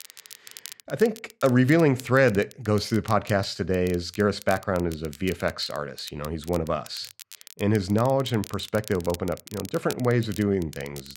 I think a revealing thread that goes through the podcast today is Gareth's background as a VFX artist. You know, he's one of us. And his knowledge and perspective opened up, you know, different ways of doing things,